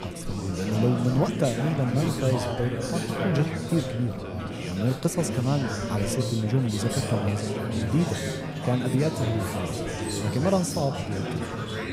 اسطنبول لانه لو من وقتها ميلان ما نفايز بدوري ابطال حتكون جرح كتير كبير يعني من القصص كمان على سيرة النجوم اللي ذكرتهم مازن انه ديدا كان ابياتي هو الحارس لكن مرة انصاب ابياتي